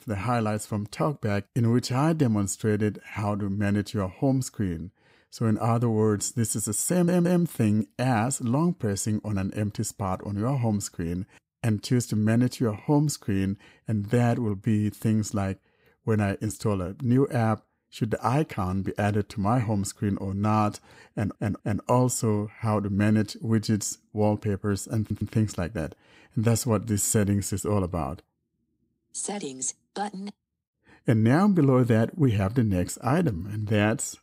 the highlights from TalkBack in which I demonstrated how to manage your home screen. So, in other words, this is the same thing as long pressing on an empty spot on your home screen and choose to manage your home screen. And that will be things like when I install a new app, should the icon be added to my home screen or not? And also, how to manage widgets, wallpapers, and things like that. And that's what this settings is all about. Settings button. And now, below that, we have the next item, and that's